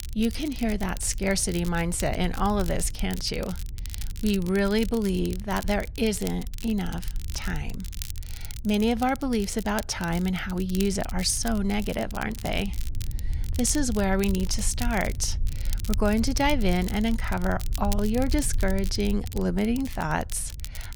You can hear that scarcity mindset in all of this, can't you? We really believe that there isn't enough time. Many of our beliefs about time and how we use it are so negative, aren't they? This is where we need to start. We're going to dive in and uncover all your discouraging, limiting thoughts